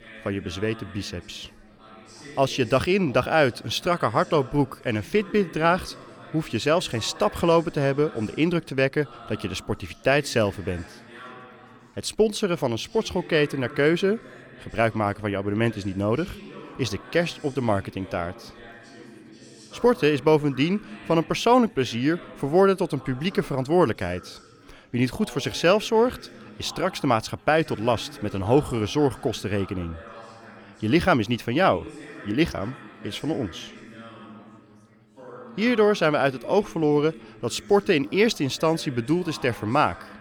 van je bezweten biceps. Als je dag in dag uit een strakke hardloopbroek en een fitbit draagt, hoef je zelfs geen stap gelopen te hebben om de indruk te wekken dat je de sportiviteit zelf bent. Het sponsoren van een sportschoolketen naar keuze, gebruik maken van je abonnement is niet nodig, is de kerst op de marketingtaart. Sporten is bovendien van een persoonlijk plezier verworden tot een publieke verantwoordelijkheid. Wie niet goed voor zichzelf zorgt, is straks de maatschappij tot last met een hogere zorgkostenrekening. Je lichaam is niet van jou, je lichaam is van ons. Hierdoor zijn we uit het oog verloren dat sporten in eerste instantie bedoeld is ter vermaak.